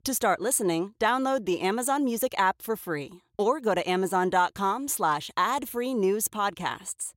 To start listening, download the Amazon Music app for free or go to amazon.com slash ad free news podcasts.